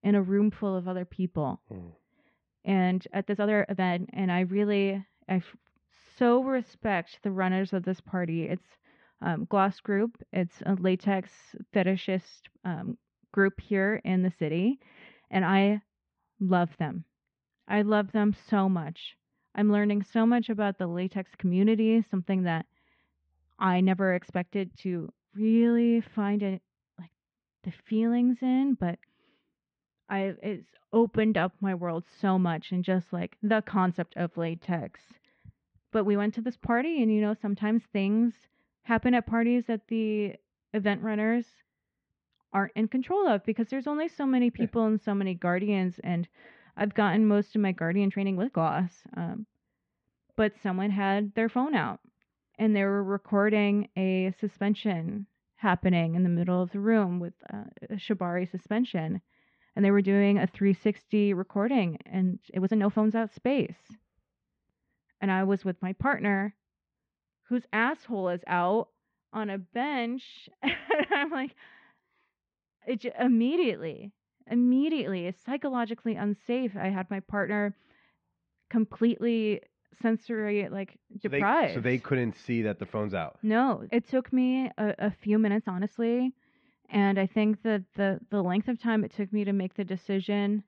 in a room full of other people mm. And at this other event, and I really, I f- so respect the runners of this party. It's um, Gloss Group. It's a latex fetishist um, group here in the city, and I love them. I love them so much. I'm learning so much about the latex community. Something that I never expected to really find it, like the feelings in, but. I it's opened up my world so much, and just like the concept of LaTeX. But we went to this party, and you know sometimes things happen at parties that the event runners aren't in control of because there's only so many people yeah. and so many guardians. And I've gotten most of my guardian training with Gloss. Um, but someone had their phone out, and they were recording a suspension happening in the middle of the room with uh, a shibari suspension. And they were doing a 360 recording and it was a no phones out space. And I was with my partner, whose asshole is out on a bench. And I'm like, it j- immediately, immediately, psychologically unsafe. I had my partner completely sensory, like deprived. So they, so they couldn't see that the phone's out. No, it took me a, a few minutes, honestly. And I think that the the length of time it took me to make the decision,